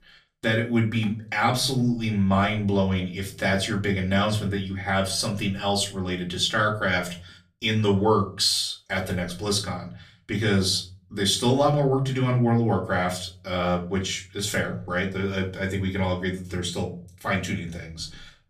that it would be absolutely mind blowing if that's your big announcement that you have something else related to StarCraft in the works at the next BlizzCon because there's still a lot more work to do on World of Warcraft, uh, which is fair, right? I think we can all agree that they're still fine tuning things.